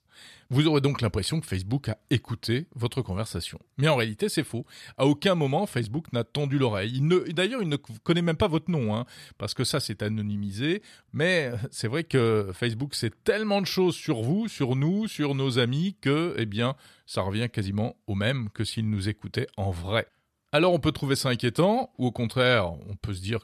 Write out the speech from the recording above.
Vous aurez donc l'impression que Facebook a écouté votre conversation. Mais en réalité, c'est faux. À aucun moment, Facebook n'a tendu l'oreille. Il ne, d'ailleurs, il ne connaît même pas votre nom, hein, parce que ça, c'est anonymisé. Mais c'est vrai que Facebook sait tellement de choses sur vous, sur nous, sur nos amis, que, eh bien, ça revient quasiment au même que s'il nous écoutait en vrai. Alors, on peut trouver ça inquiétant, ou au contraire, on peut se dire